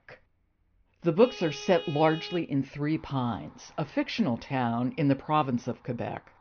The books are set largely in Three Pines, a fictional town in the province of Quebec,